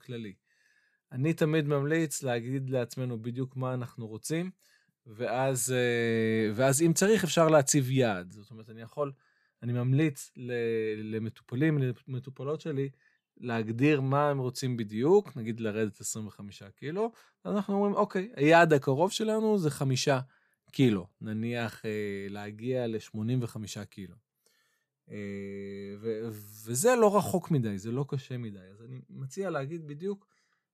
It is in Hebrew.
אני תמיד ממליץ להגיד לעצמנו בדיוק מה אנחנו רוצים, ואז ואז אם צריך, אפשר להציב יעד. זאת אומרת, אני יכול, אני ממליץ למטופלים, למטופלות שלי, להגדיר מה הם רוצים בדיוק, נגיד לרדת 25 קילו, אז אנחנו אומרים, אוקיי, היעד הקרוב שלנו זה חמישה קילו, נניח להגיע ל-85 קילו. ו- וזה לא רחוק מדי, זה לא קשה מדי. אז אני מציע להגיד בדיוק